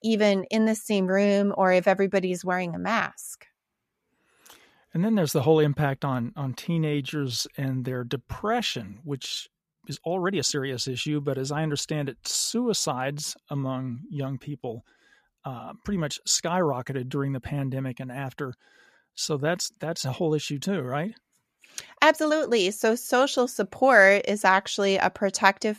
even in the same room or if everybody's wearing a mask? And then there's the whole impact on, on teenagers and their depression, which is already a serious issue. But as I understand it, suicides among young people. Uh, pretty much skyrocketed during the pandemic and after, so that's that's a whole issue too, right? Absolutely. So social support is actually a protective